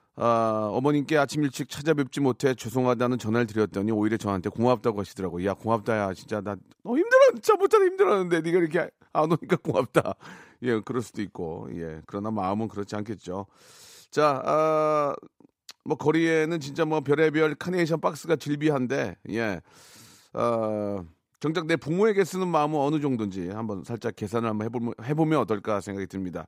아, 어머님께 아침 일찍 찾아뵙지 못해 죄송하다는 전화를 드렸더니 오히려 저한테 고맙다고 하시더라고. 야 고맙다야, 진짜 나너힘들었저못터도 어, 힘들었는데 네가 이렇게 안 오니까 고맙다. 예, 그럴 수도 있고, 예, 그러나 마음은 그렇지 않겠죠. 자, 아, 뭐 거리에는 진짜 뭐별의별 카네이션 박스가 즐비한데, 예, 어. 아, 정작 내 부모에게 쓰는 마음은 어느 정도인지 한번 살짝 계산을 한번 해보며, 해보면 어떨까 생각이 듭니다.